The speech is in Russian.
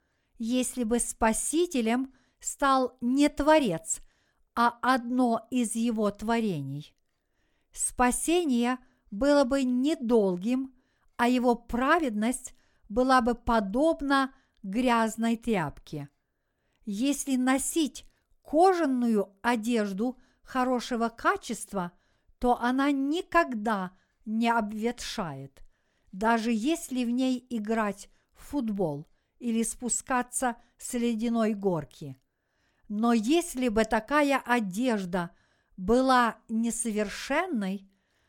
если бы Спасителем стал не Творец, а одно из Его творений. Спасение было бы недолгим, а Его праведность была бы подобна грязной тряпке. Если носить кожаную одежду хорошего качества, то она никогда не обветшает, даже если в ней играть в футбол или спускаться с ледяной горки. Но если бы такая одежда была несовершенной,